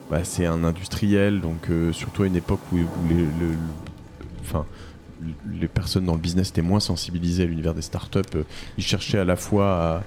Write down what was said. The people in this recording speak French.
bah, c'est un industriel donc euh, surtout à une époque où, où les, les, les, Enfin, les personnes dans le business étaient moins sensibilisées à l'univers des startups. Euh, ils cherchaient à la fois à,